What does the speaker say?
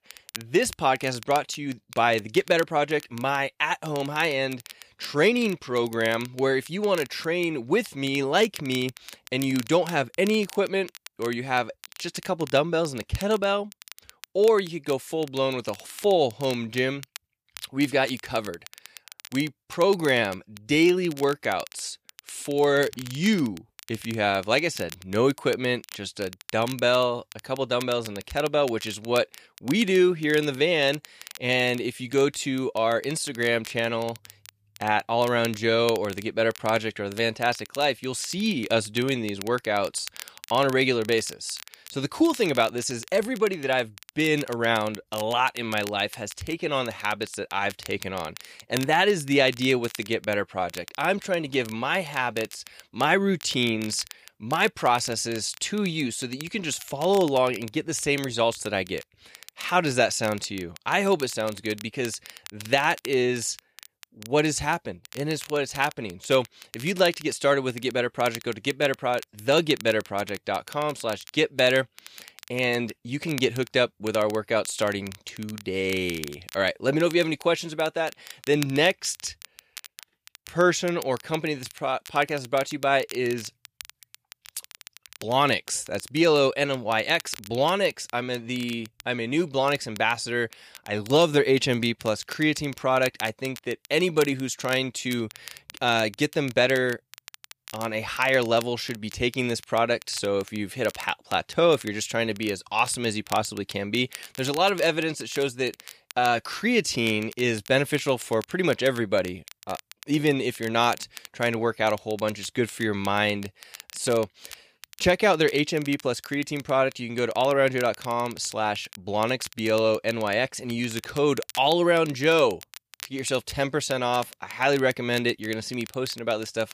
this podcast is brought to you by the Get Better Project, my at home high end training program. Where if you want to train with me, like me, and you don't have any equipment, or you have just a couple dumbbells and a kettlebell, or you could go full blown with a full home gym, we've got you covered. We program daily workouts for you. If you have, like I said, no equipment, just a dumbbell, a couple dumbbells and a kettlebell, which is what we do here in the van. And if you go to our Instagram channel at All Around Joe or the Get Better Project or the Fantastic Life, you'll see us doing these workouts on a regular basis. So the cool thing about this is everybody that I've been around a lot in my life has taken on the habits that I've taken on. And that is the idea with the Get Better Project. I'm trying to give my habits, my routines, my processes to you so that you can just follow along and get the same results that I get. How does that sound to you? I hope it sounds good because that is what has happened and it's what is happening. So if you'd like to get started with the Get Better Project, go to slash get better. Pro- and you can get hooked up with our workout starting today. All right. Let me know if you have any questions about that. The next person or company this podcast is brought to you by is Blonix. That's B-L-O-N-M-Y-X. Blonix. I'm a, the, I'm a new Blonix ambassador. I love their HMB plus creatine product. I think that anybody who's trying to uh, get them better on a higher level, should be taking this product. So if you've hit a pat- plateau, if you're just trying to be as awesome as you possibly can be, there's a lot of evidence that shows that uh, creatine is beneficial for pretty much everybody. Uh, even if you're not trying to work out a whole bunch, it's good for your mind. So check out their HMB plus creatine product. You can go to allaroundjoe.com/blonix b l o n y x and use the code All Around Joe. To get yourself 10% off, I highly recommend it. You're gonna see me posting about this stuff